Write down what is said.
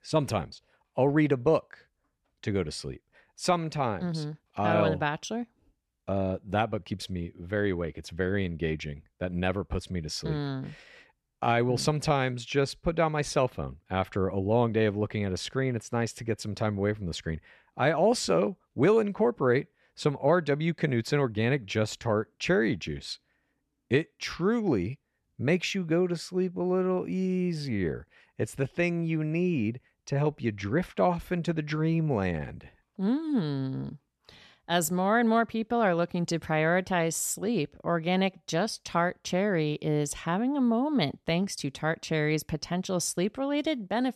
Sometimes I'll read a book to go to sleep. Sometimes mm-hmm. i want a bachelor uh, That book keeps me very awake. It's very engaging. That never puts me to sleep. Mm. I will mm. sometimes just put down my cell phone after a long day of looking at a screen. It's nice to get some time away from the screen. I also will incorporate some R.W. Knutson Organic Just Tart Cherry Juice. It truly makes you go to sleep a little easier. It's the thing you need to help you drift off into the dreamland. Mmm. As more and more people are looking to prioritize sleep, organic just tart cherry is having a moment thanks to tart cherry's potential sleep-related